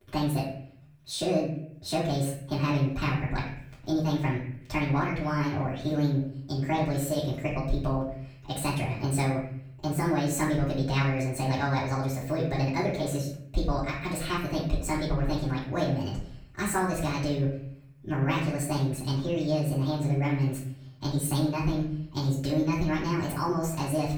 things that should showcase him having power, like anything from turning water to wine or healing incredibly sick and crippled people, etc. And so, in some ways, some people could be doubters and say, like, oh, that was all just a fluke. But in other cases, people, I, I just have to think, some people were thinking, like, wait a minute, I saw this guy do miraculous things and here he is in the hands of the romans and he's saying nothing and he's doing nothing right now it's almost as if